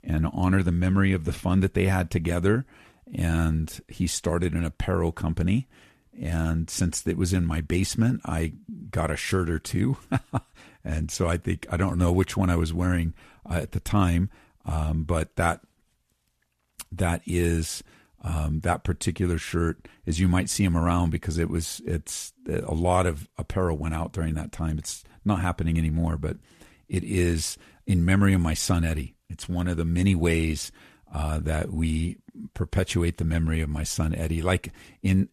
and honor the memory of the fun that they had together. And he started an apparel company. And since it was in my basement, I got a shirt or two. and so I think I don't know which one I was wearing uh, at the time, um, but that—that that is um, that particular shirt. As you might see him around, because it was—it's it, a lot of apparel went out during that time. It's not happening anymore, but. It is in memory of my son, Eddie. It's one of the many ways uh, that we perpetuate the memory of my son, Eddie. Like in,